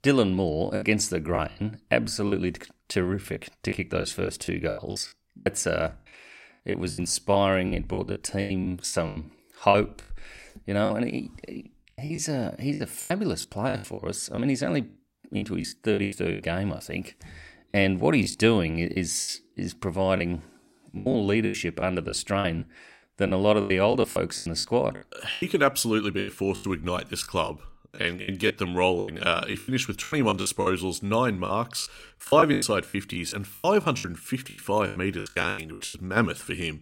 Dylan Moore against the grain, absolutely t- terrific to kick those first two goals. That's, uh, it was inspiring. it brought the team some hope you know and he, he, he's, a, he's a fabulous player for us. I mean he's only into his 33rd game I think and what he's doing is is providing more leadership under the strain than a lot of the older folks in the squad. He could absolutely be a force to ignite this club. And, and get them rolling. Uh, he finished with 21 disposals, nine marks, five inside 50s, and 555 metres gained, which is mammoth for him.